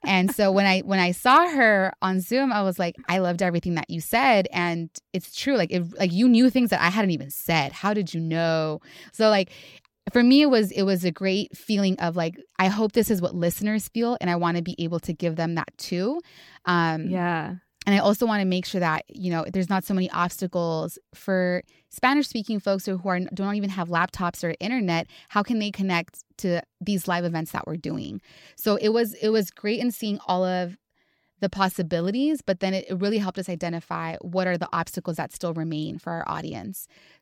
and so when i when i saw her on zoom i was like i loved everything that you said and it's true like, it, like you knew things that i hadn't even said how did you know so like for me it was it was a great feeling of like i hope this is what listeners feel and i want to be able to give them that too um yeah and I also want to make sure that, you know, there's not so many obstacles for Spanish speaking folks who are, don't even have laptops or internet. How can they connect to these live events that we're doing? So it was it was great in seeing all of the possibilities, but then it really helped us identify what are the obstacles that still remain for our audience.